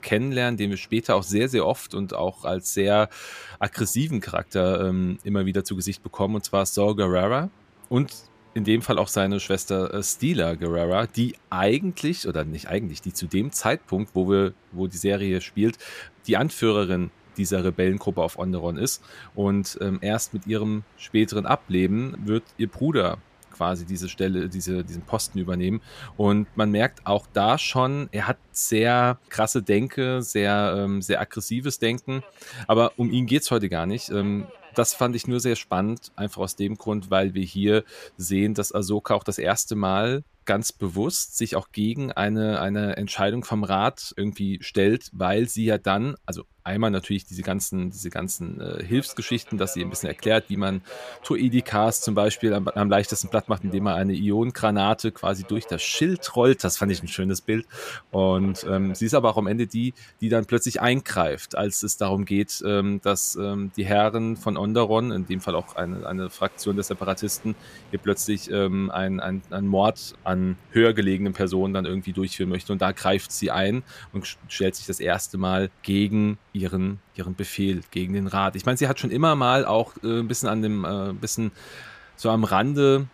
kennenlernen, den wir später auch sehr, sehr oft und auch als sehr aggressiven Charakter ähm, immer wieder zu Gesicht bekommen, und zwar Saul Guerrera und in dem Fall auch seine Schwester äh, Stila Guerrera, die eigentlich, oder nicht eigentlich, die zu dem Zeitpunkt, wo, wir, wo die Serie spielt, die Anführerin dieser Rebellengruppe auf Onderon ist. Und ähm, erst mit ihrem späteren Ableben wird ihr Bruder. Quasi diese Stelle, diese, diesen Posten übernehmen. Und man merkt auch da schon, er hat sehr krasse Denke, sehr, sehr aggressives Denken. Aber um ihn geht's heute gar nicht. Das fand ich nur sehr spannend, einfach aus dem Grund, weil wir hier sehen, dass Ahsoka auch das erste Mal ganz bewusst sich auch gegen eine, eine Entscheidung vom Rat irgendwie stellt, weil sie ja dann, also Einmal natürlich diese ganzen diese ganzen äh, Hilfsgeschichten, dass sie ein bisschen erklärt, wie man Toedicars zum Beispiel am, am leichtesten blatt macht, indem man eine Ionengranate quasi durch das Schild rollt. Das fand ich ein schönes Bild. Und ähm, sie ist aber auch am Ende die, die dann plötzlich eingreift, als es darum geht, ähm, dass ähm, die Herren von Onderon, in dem Fall auch eine, eine Fraktion der Separatisten, hier plötzlich ähm, einen ein Mord an höher gelegenen Personen dann irgendwie durchführen möchte. Und da greift sie ein und sch- stellt sich das erste Mal gegen. Ihren, ihren Befehl gegen den Rat. Ich meine, sie hat schon immer mal auch äh, ein bisschen an dem, äh, ein bisschen so am Rande